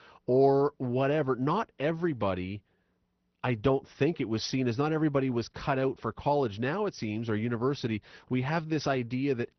or whatever. Not everybody. I don't think it was seen as not everybody was cut out for college now, it seems, or university. We have this idea that